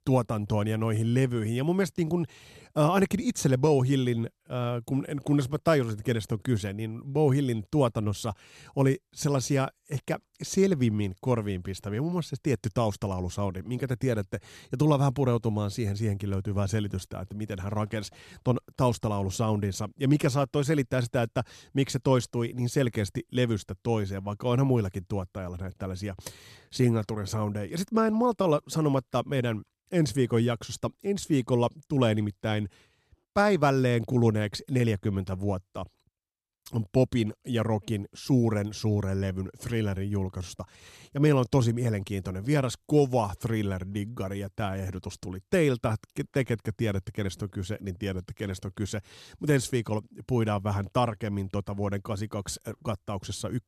tuotantoon ja noihin levyihin. Ja mun mielestä niin kuin, ainakin itselle Bow Hillin Uh, kun, en, kunnes mä tajusin, että kenestä on kyse, niin Bo Hillin tuotannossa oli sellaisia ehkä selvimmin korviin pistäviä, muun muassa se tietty taustalaulu minkä te tiedätte, ja tullaan vähän pureutumaan siihen, siihenkin löytyy vähän selitystä, että miten hän rakensi ton taustalaulu ja mikä saattoi selittää sitä, että miksi se toistui niin selkeästi levystä toiseen, vaikka onhan muillakin tuottajilla näitä tällaisia signature soundeja. Ja sitten mä en malta olla sanomatta meidän ensi viikon jaksosta, ensi viikolla tulee nimittäin päivälleen kuluneeksi 40 vuotta on popin ja rokin suuren suuren levyn thrillerin julkaisusta. Ja meillä on tosi mielenkiintoinen vieras, kova thriller diggari, ja tämä ehdotus tuli teiltä. Te, ketkä tiedätte, kenestä on kyse, niin tiedätte, kenestä on kyse. Mutta ensi viikolla puidaan vähän tarkemmin tuota vuoden 82 kattauksessa